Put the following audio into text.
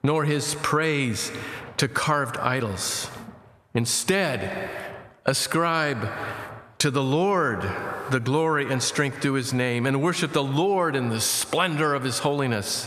nor his praise to carved idols. Instead, ascribe to the Lord the glory and strength to his name, and worship the Lord in the splendor of his holiness.